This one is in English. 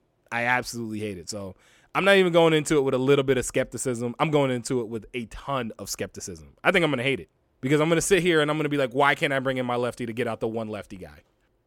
I absolutely hate it. So I'm not even going into it with a little bit of skepticism. I'm going into it with a ton of skepticism. I think I'm gonna hate it because I'm gonna sit here and I'm gonna be like, why can't I bring in my lefty to get out the one lefty guy?